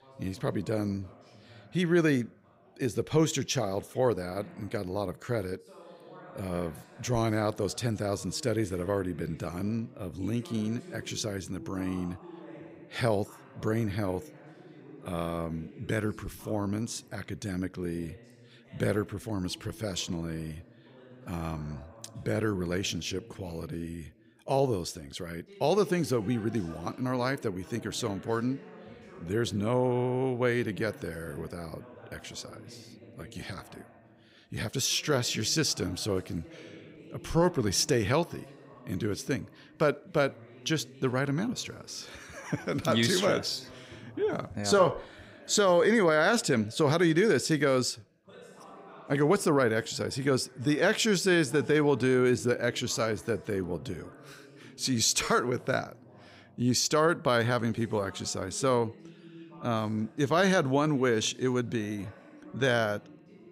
And he's probably done, he really is the poster child for that and got a lot of credit of drawing out those 10,000 studies that have already been done of linking exercise in the brain, health, brain health, um, better performance academically, better performance professionally um better relationship quality all those things right all the things that we really want in our life that we think are so important there's no way to get there without exercise like you have to you have to stress your system so it can appropriately stay healthy and do its thing but but just the right amount of stress not you too stress. much yeah. yeah so so anyway i asked him so how do you do this he goes I go, what's the right exercise? He goes, the exercise that they will do is the exercise that they will do. So you start with that. You start by having people exercise. So um, if I had one wish, it would be that